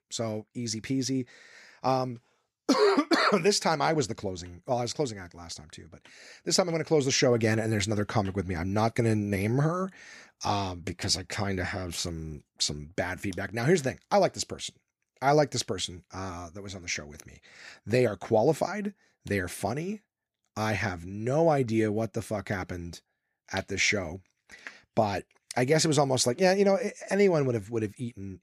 so easy peasy. Um. this time I was the closing. Well, I was closing act last time too, but this time I'm going to close the show again. And there's another comic with me. I'm not going to name her uh, because I kind of have some, some bad feedback. Now here's the thing. I like this person. I like this person uh, that was on the show with me. They are qualified. They are funny. I have no idea what the fuck happened at the show, but I guess it was almost like, yeah, you know, anyone would have, would have eaten,